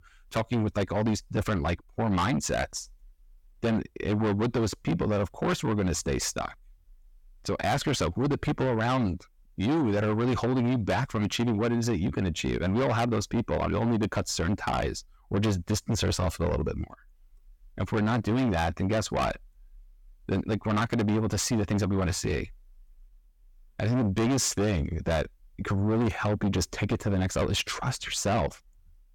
talking with like all these different like poor mindsets, then if we're with those people that, of course, we're going to stay stuck. So ask yourself, who are the people around you that are really holding you back from achieving what it is that you can achieve. And we all have those people and we all need to cut certain ties or just distance ourselves a little bit more. If we're not doing that, then guess what? Then like we're not going to be able to see the things that we want to see. I think the biggest thing that could really help you just take it to the next level is trust yourself.